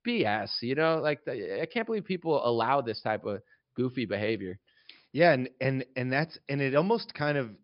bs you know like i can't believe people allow this type of goofy behavior yeah and and and that's and it almost kind of